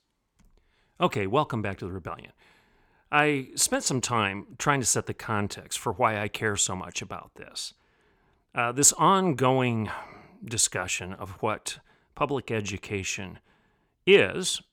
Okay, welcome back to The Rebellion. I spent some time trying to set the context for why I care so much about this. Uh, this ongoing discussion of what public education is